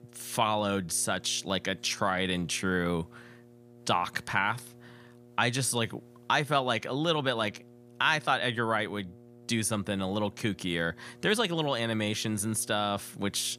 followed such like a tried and true doc path. I just like, I felt like a little bit like I thought Edgar Wright would do something a little kookier. There's like a little animations and stuff, which uh,